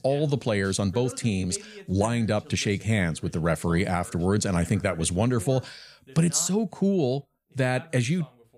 all the players on both teams lined up to shake hands with the referee afterwards. And I think that was wonderful. But it's so cool that, as you